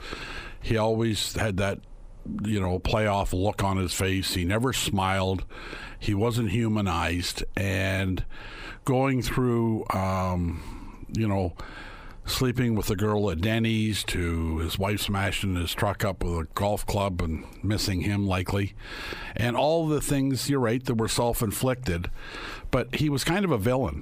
he always had that, you know, playoff look on his face. He never smiled, he wasn't humanized. And going through, um, you know, sleeping with a girl at Denny's to his wife smashing his truck up with a golf club and missing him likely. And all the things, you're right, that were self inflicted. But he was kind of a villain.